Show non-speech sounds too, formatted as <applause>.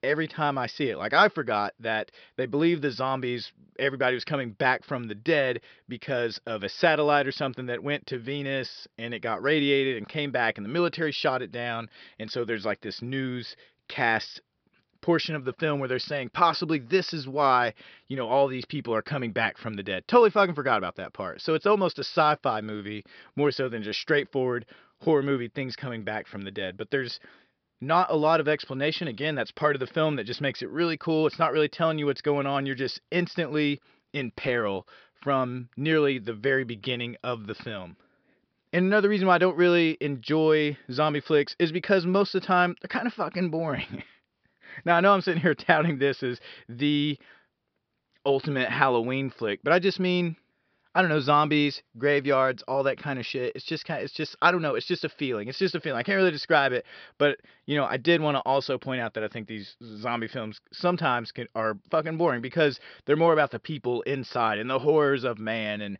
every time I see it. Like I forgot that they believe the zombies everybody was coming back from the dead because of a satellite or something that went to Venus and it got radiated and came back and the military shot it down and so there's like this news cast portion of the film where they're saying possibly this is why you know all these people are coming back from the dead totally fucking forgot about that part so it's almost a sci-fi movie more so than just straightforward horror movie things coming back from the dead but there's not a lot of explanation again that's part of the film that just makes it really cool it's not really telling you what's going on you're just instantly in peril from nearly the very beginning of the film and another reason why i don't really enjoy zombie flicks is because most of the time they're kind of fucking boring <laughs> Now, I know I'm sitting here touting this as the ultimate Halloween flick, but I just mean, I don't know, zombies, graveyards, all that kind of shit. It's just kind of it's just I don't know, it's just a feeling. It's just a feeling I can't really describe it. But, you know, I did want to also point out that I think these zombie films sometimes can are fucking boring because they're more about the people inside and the horrors of man and